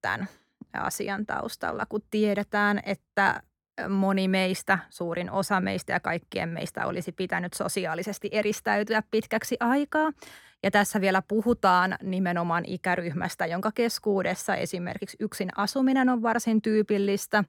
tämän asian taustalla, kun tiedetään, että moni meistä, suurin osa meistä ja kaikkien meistä olisi pitänyt sosiaalisesti eristäytyä pitkäksi aikaa. Ja tässä vielä puhutaan nimenomaan ikäryhmästä, jonka keskuudessa esimerkiksi yksin asuminen on varsin tyypillistä.